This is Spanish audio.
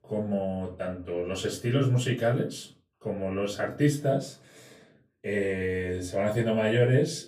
cómo tanto los estilos musicales como los artistas eh, se van haciendo mayores